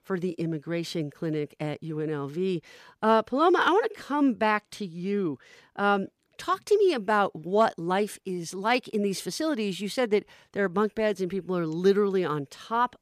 for the Immigration Clinic at UNLV. Uh, Paloma, I want to come back to you. Um, Talk to me about what life is like in these facilities. You said that there are bunk beds and people are literally on top